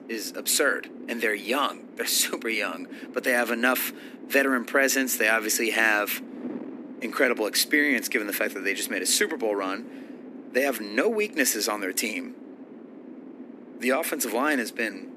is absurd, and they're young, they're super young, but they have enough veteran presence. They obviously have incredible experience given the fact that they just made a Super Bowl run they have no weaknesses on their team the offensive line has been